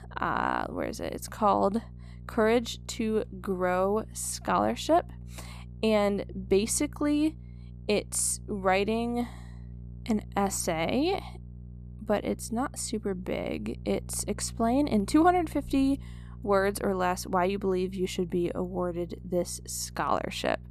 uh, where is it? It's called Courage to Grow Scholarship, and basically, it's writing an essay, but it's not super big. It's explain in two hundred fifty. Words or less, why you believe you should be awarded this scholarship.